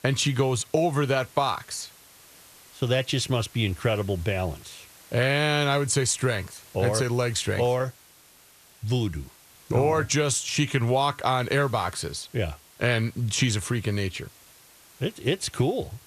and she goes over that box, so that just must be incredible balance and I would say strength or, I'd say leg strength or voodoo or oh. just she could walk on air boxes yeah and she's a freak in nature it, it's cool